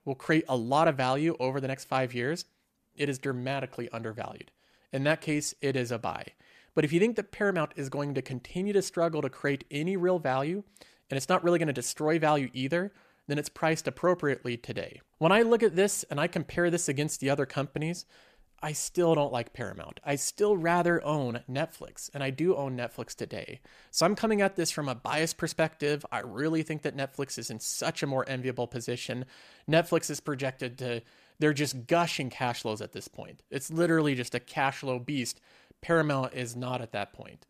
will create a lot of value over the next five years, it is dramatically undervalued. In that case, it is a buy. But if you think that Paramount is going to continue to struggle to create any real value and it's not really going to destroy value either, then it's priced appropriately today. When I look at this and I compare this against the other companies, I still don't like Paramount. I still rather own Netflix, and I do own Netflix today. So I'm coming at this from a biased perspective. I really think that Netflix is in such a more enviable position. Netflix is projected to, they're just gushing cash flows at this point. It's literally just a cash flow beast. Paramount is not at that point.